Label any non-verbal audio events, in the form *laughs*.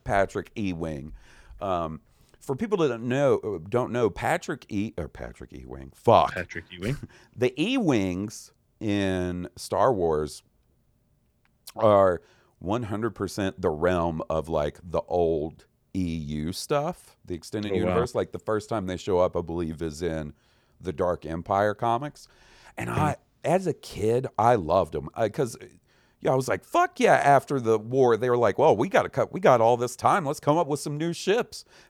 Patrick E Wing. Um, for people that don't know, don't know Patrick E or Patrick Ewing, Fuck. Patrick E Wing. *laughs* the E Wings in Star Wars are 100% the realm of like the old EU stuff, the Extended oh, wow. Universe. Like the first time they show up, I believe, is in the Dark Empire comics. And okay. I, as a kid, I loved them. Because. Yeah, I was like, "Fuck yeah!" After the war, they were like, "Well, we got to cut. We got all this time. Let's come up with some new ships.